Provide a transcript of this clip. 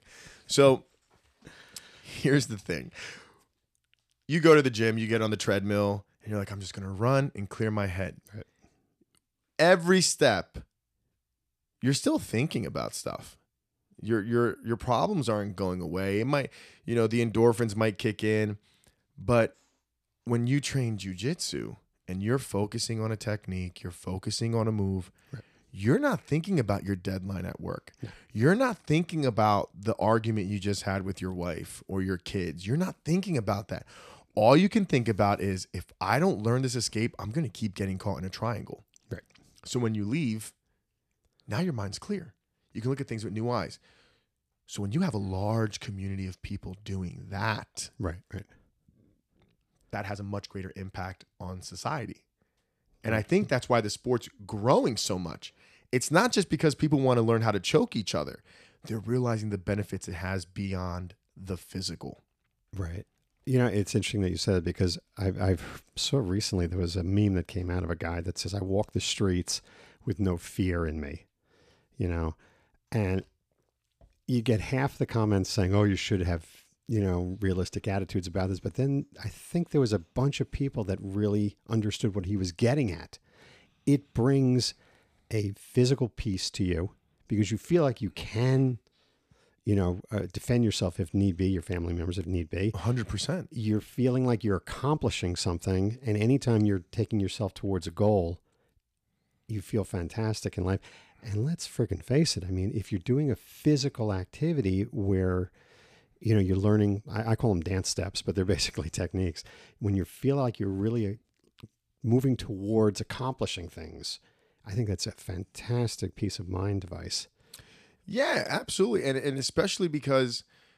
So here's the thing you go to the gym, you get on the treadmill, and you're like, I'm just going to run and clear my head. Every step, you're still thinking about stuff. Your your your problems aren't going away. It might, you know, the endorphins might kick in. But when you train jujitsu and you're focusing on a technique, you're focusing on a move, right. you're not thinking about your deadline at work. Yeah. You're not thinking about the argument you just had with your wife or your kids. You're not thinking about that. All you can think about is if I don't learn this escape, I'm gonna keep getting caught in a triangle so when you leave now your mind's clear you can look at things with new eyes so when you have a large community of people doing that right, right that has a much greater impact on society and i think that's why the sport's growing so much it's not just because people want to learn how to choke each other they're realizing the benefits it has beyond the physical right you know, it's interesting that you said because I've, I've so recently there was a meme that came out of a guy that says I walk the streets with no fear in me, you know, and you get half the comments saying, "Oh, you should have you know realistic attitudes about this," but then I think there was a bunch of people that really understood what he was getting at. It brings a physical peace to you because you feel like you can you know uh, defend yourself if need be your family members if need be 100% you're feeling like you're accomplishing something and anytime you're taking yourself towards a goal you feel fantastic in life and let's freaking face it i mean if you're doing a physical activity where you know you're learning I, I call them dance steps but they're basically techniques when you feel like you're really moving towards accomplishing things i think that's a fantastic piece of mind device yeah, absolutely. And, and especially because,